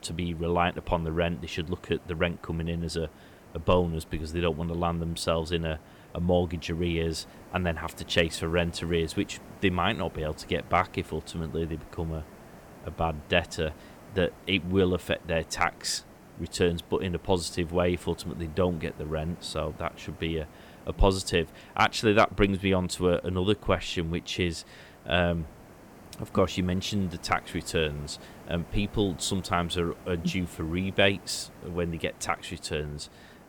to be reliant upon the rent they should look at the rent coming in as a a bonus because they don't want to land themselves in a, a mortgage arrears and then have to chase for rent arrears, which they might not be able to get back if ultimately they become a, a bad debtor. That it will affect their tax returns, but in a positive way if ultimately they don't get the rent. So that should be a, a positive. Actually, that brings me on to a, another question, which is um, of course, you mentioned the tax returns, and um, people sometimes are, are due for rebates when they get tax returns.